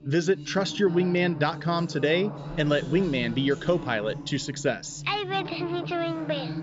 Visit trustyourwingman.com today and let Wingman be your co pilot to success. I to